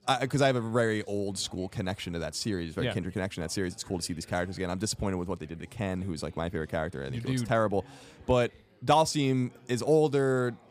because I, I have a very old school connection to that series, very right? yeah. kindred connection to that series. It's cool to see these characters again. I'm disappointed with what they did to Ken, who is like my favorite character, and it looks terrible. But Dalseem is older;